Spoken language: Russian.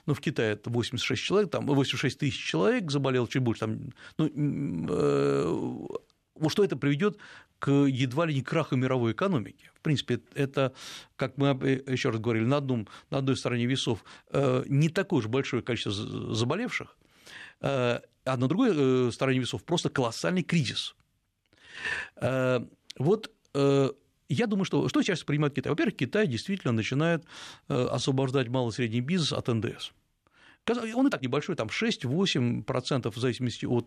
ну, в Китае это 86 человек, там 86 тысяч человек заболел, чуть больше, там, ну, вот что это приведет к едва ли не краху мировой экономики. В принципе, это, как мы еще раз говорили, на, одном, на одной стороне весов не такое уж большое количество заболевших, а на другой стороне весов просто колоссальный кризис. Вот я думаю, что, что сейчас принимает Китай. Во-первых, Китай действительно начинает освобождать малый средний бизнес от НДС. Он и так небольшой, там 6-8% в зависимости от